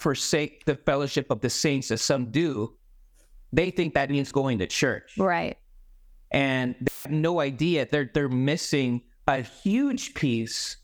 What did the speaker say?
forsake the fellowship of the saints, as some do, they think that means going to church. Right. And they have no idea they're, they're missing a huge piece